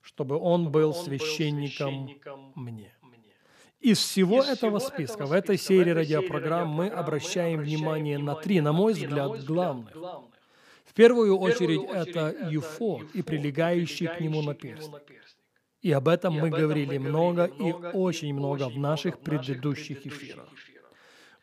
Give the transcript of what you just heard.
чтобы он был священником мне». Из всего этого списка в этой серии радиопрограмм мы обращаем внимание на три, на мой взгляд, главных. В первую очередь это юфот и прилегающий к нему наперстник. И об этом мы говорили много и очень много в наших предыдущих эфирах.